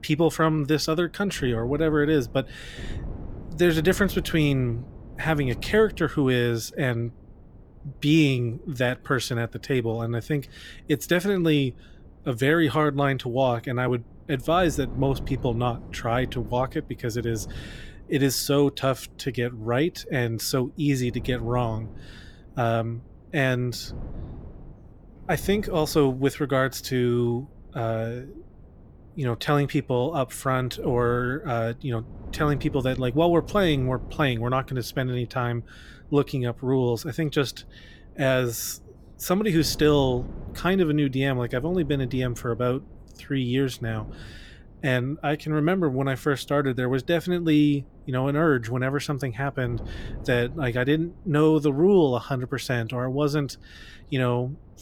people from this other country or whatever it is but there's a difference between having a character who is and being that person at the table and i think it's definitely a very hard line to walk and i would advise that most people not try to walk it because it is it is so tough to get right and so easy to get wrong um and I think also with regards to, uh, you know, telling people up front or, uh, you know, telling people that, like, while we're playing, we're playing. We're not going to spend any time looking up rules. I think just as somebody who's still kind of a new DM, like I've only been a DM for about three years now, and I can remember when I first started, there was definitely, you know, an urge whenever something happened that, like, I didn't know the rule 100% or I wasn't, you know –